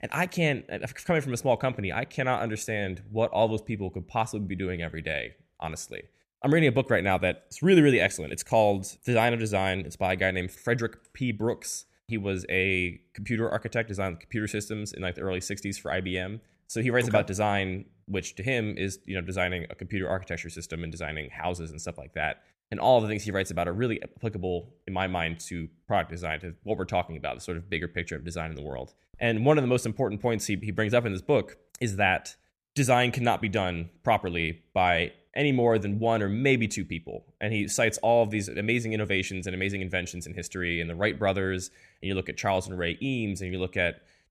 And I can't coming from a small company, I cannot understand what all those people could possibly be doing every day, honestly. I'm reading a book right now that's really, really excellent. It's called Design of Design. It's by a guy named Frederick P. Brooks. He was a computer architect, designed computer systems in like the early 60s for IBM. So he writes okay. about design, which to him is you know designing a computer architecture system and designing houses and stuff like that and all the things he writes about are really applicable in my mind to product design to what we're talking about the sort of bigger picture of design in the world and one of the most important points he, he brings up in this book is that design cannot be done properly by any more than one or maybe two people and he cites all of these amazing innovations and amazing inventions in history and the Wright brothers and you look at Charles and Ray Eames and you look at